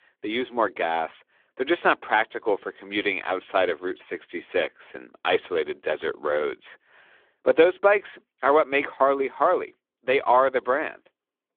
they use more gas, they're just not practical for commuting outside of Route 66 and isolated desert roads. But those bikes are what make Harley, Harley. They are the brand.